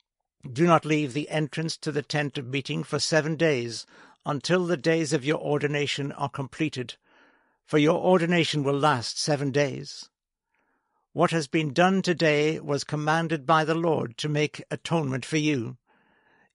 Do not leave the entrance to the tent of meeting for seven days until the days of your ordination are completed for your ordination will last 7 days what has been done today was commanded by the lord to make atonement for you